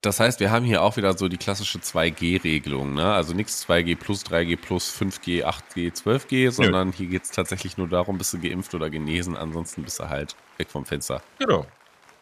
Das heißt, wir haben hier auch wieder so die klassische 2G-Regelung, ne? Also nichts 2G plus, 3G plus, 5G, 8G, 12G, sondern Nö. hier geht es tatsächlich nur darum, bist du geimpft oder genesen, ansonsten bist du halt weg vom Fenster. Genau.